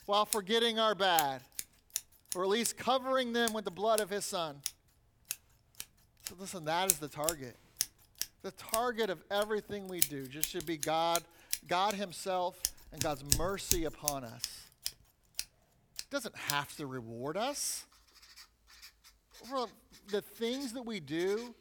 while forgetting our bad, or at least covering them with the blood of his son. So, listen, that is the target the target of everything we do just should be god god himself and god's mercy upon us he doesn't have to reward us for the things that we do